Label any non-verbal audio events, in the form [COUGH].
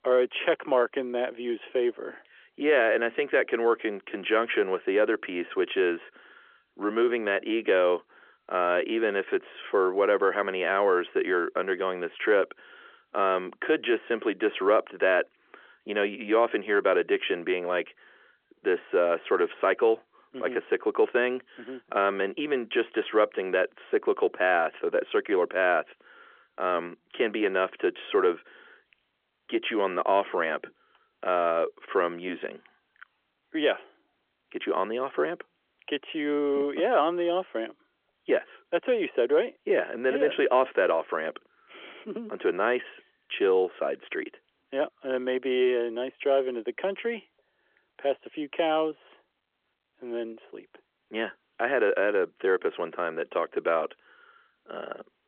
are a check mark in that view's favor. Yeah. And I think that can work in conjunction with the other piece, which is removing that ego. Uh, even if it's for whatever, how many hours that you're undergoing this trip, um, could just simply disrupt that. You know, you, you often hear about addiction being like this uh, sort of cycle, mm-hmm. like a cyclical thing. Mm-hmm. Um, and even just disrupting that cyclical path or that circular path um, can be enough to sort of get you on the off ramp uh, from using. Yeah. Get you on the off ramp? Get you, [LAUGHS] yeah, on the off ramp. Yes. That's what you said, right? Yeah. And then yeah. eventually off that off ramp [LAUGHS] onto a nice, chill side street. Yeah. And then maybe a nice drive into the country, past a few cows, and then sleep. Yeah. I had a, I had a therapist one time that talked about